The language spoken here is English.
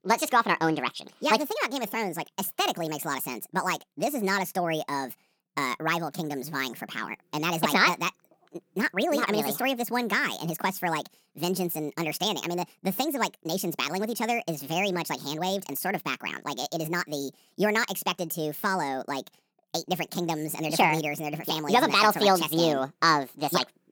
let's just go off in our own direction yeah like the thing about game of thrones like aesthetically makes a lot of sense but like this is not a story of uh rival kingdoms vying for power and that is like it's not? Uh, that n- not really not i really. mean it's the story of this one guy and his quest for like vengeance and understanding i mean the the things of like nations battling with each other is very much like hand waved and sort of background like it, it is not the you're not expected to follow like eight different kingdoms and their different sure. leaders and their different yeah. families you have a battlefield sort of, like, view game. of this yeah. like